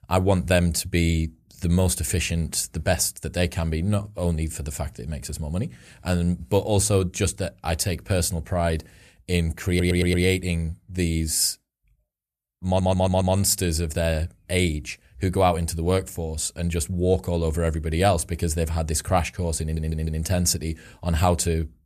I want them to be. The most efficient, the best that they can be, not only for the fact that it makes us more money. And but also just that I take personal pride in creating these monsters of their age who go out into the workforce and just walk all over everybody else because they've had this crash course in intensity on how to